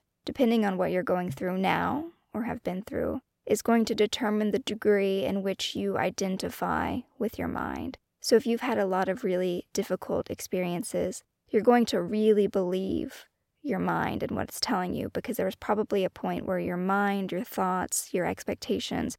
depending on what you're going through now or have been through, is going to determine the degree in which you identify with your mind. So if you've had a lot of really difficult experiences, you're going to really believe your mind and what it's telling you because there was probably a point where your mind, your thoughts, your expectations